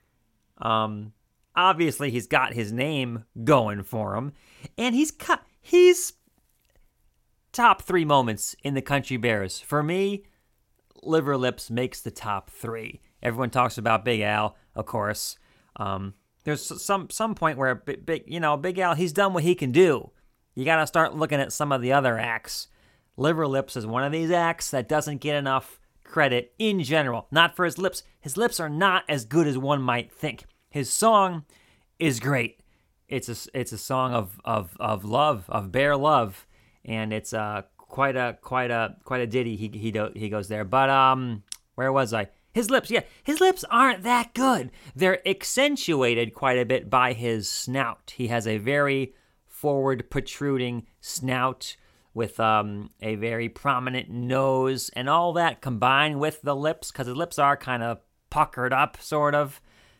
Um, obviously, he's got his name going for him, and he's cu- he's top three moments in the country bears for me. Liver Lips makes the top three. Everyone talks about Big Al, of course. Um, there's some some point where Big you know Big Al he's done what he can do. You got to start looking at some of the other acts. Liver lips is one of these acts that doesn't get enough credit in general not for his lips. His lips are not as good as one might think. His song is great. it's a, it's a song of, of of love of bare love and it's a uh, quite a quite a quite a ditty he, he, he goes there but um where was I? His lips yeah his lips aren't that good. They're accentuated quite a bit by his snout. He has a very forward protruding snout. With um, a very prominent nose and all that, combined with the lips, because his lips are kind of puckered up, sort of.